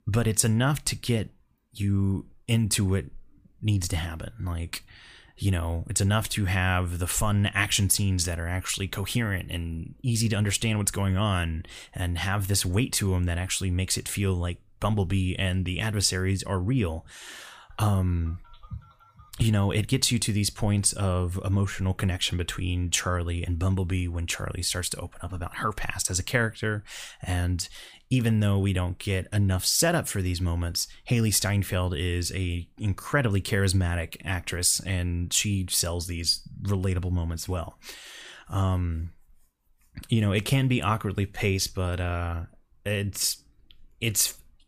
but it's enough to get you into it needs to happen like you know it's enough to have the fun action scenes that are actually coherent and easy to understand what's going on and have this weight to them that actually makes it feel like bumblebee and the adversaries are real um you know it gets you to these points of emotional connection between charlie and bumblebee when charlie starts to open up about her past as a character and even though we don't get enough setup for these moments, Haley Steinfeld is a incredibly charismatic actress, and she sells these relatable moments well. Um, you know, it can be awkwardly paced, but uh, it's it's